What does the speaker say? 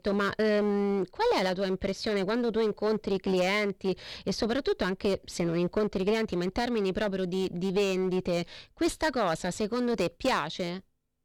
ma ehm, qual è la tua impressione quando tu incontri i clienti e soprattutto anche se non incontri i clienti, ma in termini proprio di, di vendite, questa cosa secondo te piace?